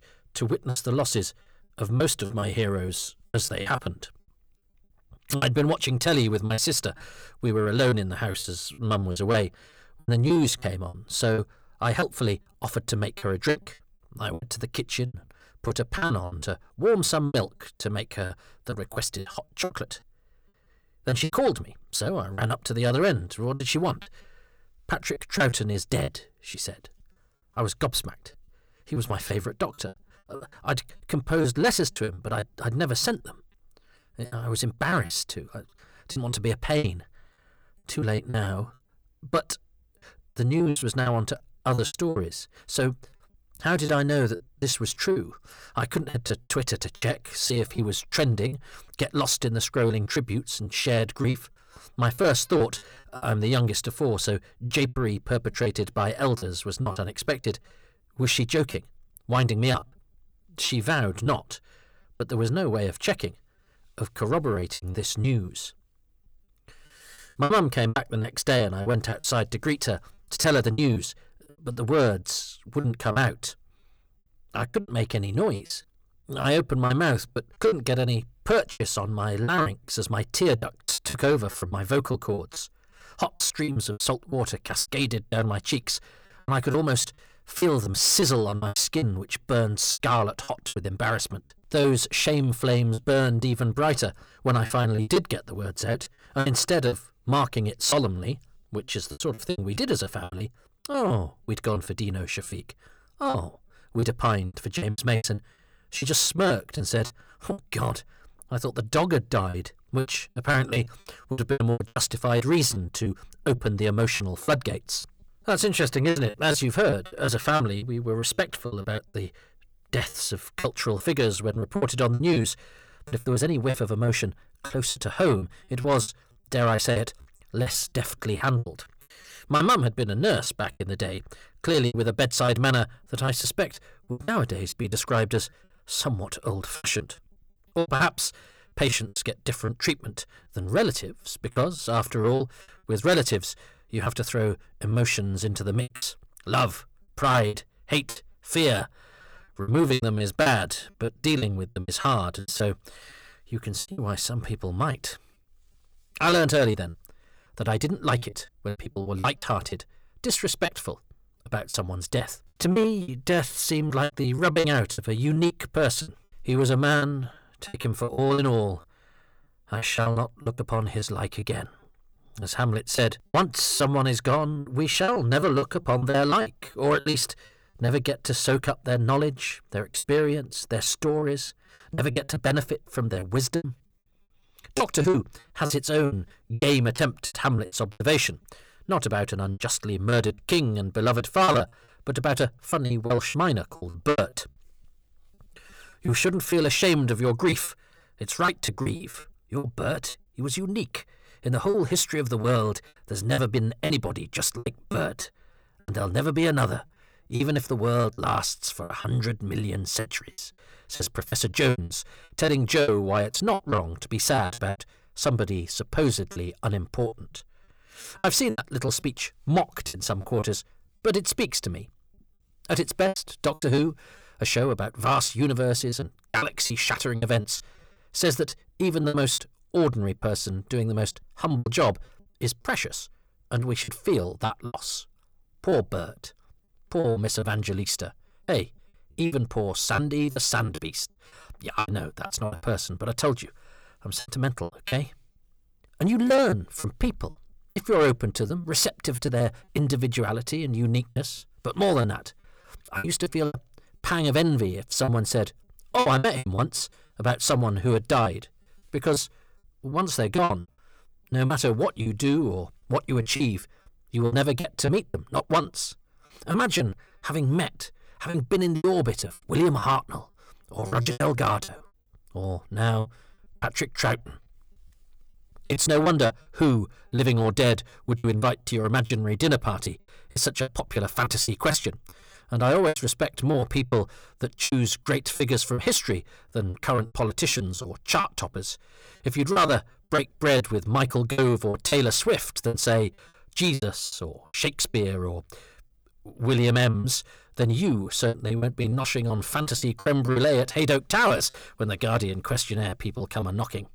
to witness the losses. Of most of my heroes as they happened. I'd been watching Telly with my sister, we were alone in the house as Mum was away, when the news came on, so I helpfully offered to make her a drink. I went to the kitchen, put a pan on to warm some milk to make her the requested hot chocolate. Then she called me, so I ran up to the other end. What did she want? Patrick Troughton is dead, she said. I was gobsmacked. He was my favourite doctor i'd composed letters to him but I'd, I'd never sent them i was embarrassed too i didn't want to be a pain too late now but the news was now on to other stories so how did i know that this was true i couldn't head to twitter to check see if he was trending get lost in the scrolling tributes and shared grief my first thought i'm the youngest of four so japery perpetrated by elders was not unexpected was she joking winding me up she vowed not, but there was no way of checking, of corroborating this news. My mum came back the next day, and I went outside to greet her, to tell her the news, but the words wouldn't come out. I couldn't make any noise. I opened my mouth, but couldn't get any purchase on my larynx as my tear ducts took over from my vocal cords. Hot streams of salt water cascaded down my cheeks, and I could almost Feel them sizzle on my skin, which burned scarlet hot with embarrassment. Those shame flames burned even brighter when I finally did get the words out, and instead of marking it solemnly, which is the sort of thing we did as a family, oh, we'd gone for Dino Shafiq, oh, we'd opined for James Mason, she just smirked and said, Oh, God, I thought the dog had died, which apparently would have been a more justified reason to open the emotional floodgates. That's interesting, isn't it? As you've heard, as a family we were respectful about the deaths of cultural figures when reported on the news, but if there was any whiff of emotion closer to home, it was, dare I say it, less deftly handled. My mum had been a nurse back in the day, clearly with a bedside manner that I suspect would nowadays be described as somewhat old-fashioned. Or perhaps patients get different treatment than relatives, because, after all, with relatives, you have to throw emotions into the mix-love, pride, hate, fear; removing them is bad, but dealing with them is hard, and so you can see why some people might." I learnt early then that I didn't like it when people were light-hearted, disrespectful, about someone's death; to me death seemed like the rubbing out of a unique person: "He was a man, take him for all in all; I shall not look upon his like again." As Hamlet said, Once someone is gone, we shall never look upon their like, or at least never get to soak up their knowledge, their experience, their stories, never get to benefit from their wisdom. Doctor Who has its own game attempt at Hamlet's observation, not about an unjustly murdered king and beloved father, but about a funny Welsh miner called Bert. You shouldn't feel ashamed of your grief. It's right to grieve. Your Bert, he was unique. In the whole history of the world, there's never been anybody just like Bert, and there'll never be another, even if the world lasts for a hundred million centuries, says Professor Jones, telling Joe why it's not wrong to be sad about somebody supposedly unimportant. I've seen that little speech mocked in some quarters, but it speaks to me. At its best, Doctor Who, a show about vast universes and galaxy shattering events, says that even the most ordinary person doing the most humble job is precious and we should feel that loss poor bert poor miss evangelista hey even poor sandy the sand beast yeah i know that's not a person but i told you i'm sentimental okay and you learn from people if you're open to them receptive to their individuality and uniqueness but more than that i used to feel a pang of envy if someone said oh i met him once about someone who had died because once they're gone, no matter what you do or what you achieve, you will never get to meet them, not once. Imagine having met, having been in the orbit of William Hartnell or Roger Delgado or now Patrick Troughton. It's no wonder who, living or dead, would you invite to your imaginary dinner party is such a popular fantasy question. And I always respect more people that choose great figures from history than current politicians or chart toppers. If you'd rather break bread with Michael Gove or Taylor Swift than say Jesus or Shakespeare or William M's, then you certainly won't be noshing on fantasy creme brulee at Haydock Towers when the Guardian questionnaire people come a knocking.